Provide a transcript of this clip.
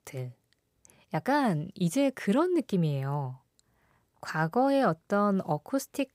약간 이제 그런 느낌이에요. 과거에 어떤